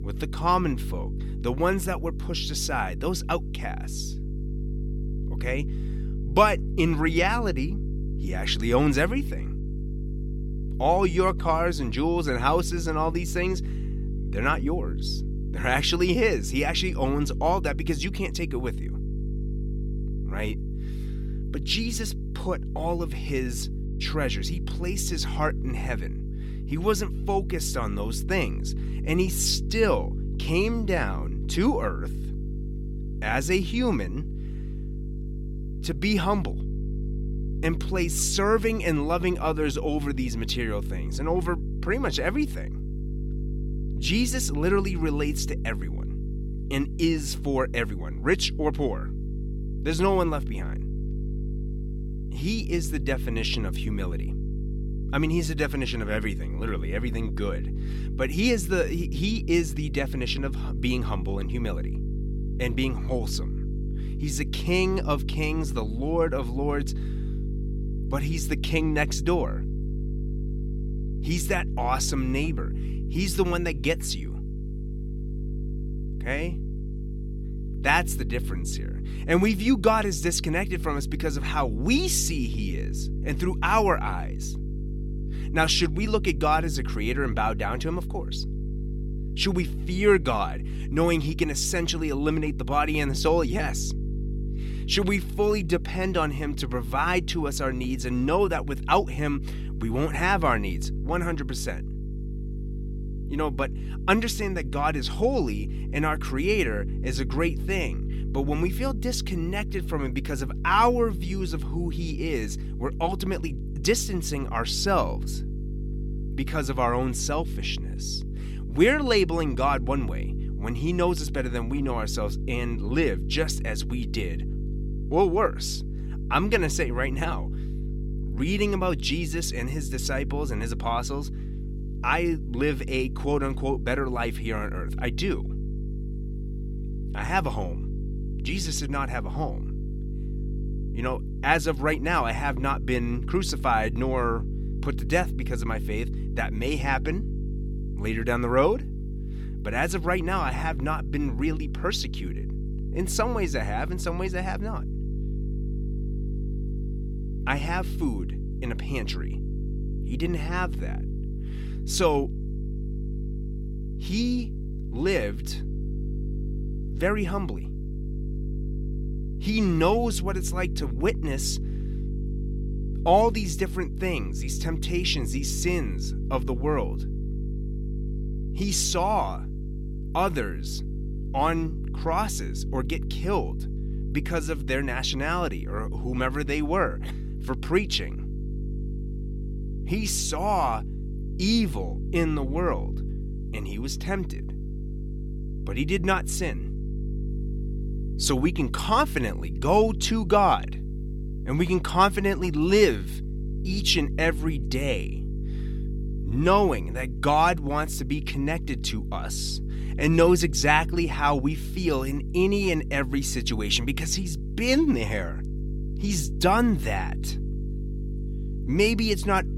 with the common folk, the ones that were pushed aside, those outcasts. Okay? But in reality, he actually owns everything. All your cars and jewels and houses and all these things, they're not yours. They're actually his. He actually owns all that because you can't take it with you. Right? But Jesus put all of his treasures, he placed his heart in heaven. He wasn't focused on those things. And he still came down to earth as a human to be humble and place serving and loving others over these material things and over pretty much everything. Jesus literally relates to everyone and is for everyone, rich or poor. There's no one left behind. He is the definition of humility. I mean, he's the definition of everything, literally, everything good. But he is the he is the definition of being humble and humility and being wholesome. He's the king of kings, the lord of lords. But he's the king next door. He's that awesome neighbor. He's the one that gets you. Okay? That's the difference here. And we view God as disconnected from us because of how we see He is and through our eyes. Now, should we look at God as a creator and bow down to Him? Of course. Should we fear God knowing He can essentially eliminate the body and the soul? Yes. Should we fully depend on him to provide to us our needs and know that without him we won't have our needs? 100%. You know, but understand that God is holy and our creator is a great thing. But when we feel disconnected from him because of our views of who he is, we're ultimately distancing ourselves because of our own selfishness. We're labeling God one way when he knows us better than we know ourselves and live just as we did. Or worse, I'm going to say right now, reading about Jesus and his disciples and his apostles, I live a quote unquote better life here on earth. I do. I have a home. Jesus did not have a home. You know, as of right now, I have not been crucified nor put to death because of my faith. That may happen later down the road. But as of right now, I have not been really persecuted. In some ways, I have, in some ways, I have not. I have food in a pantry. He didn't have that. So he lived very humbly. He knows what it's like to witness all these different things, these temptations, these sins of the world. He saw others on crosses or get killed because of their nationality or whomever they were. For preaching, he saw evil in the world and he was tempted, but he did not sin. So we can confidently go to God and we can confidently live each and every day, knowing that God wants to be connected to us and knows exactly how we feel in any and every situation because he's been there. He's done that. Maybe it's not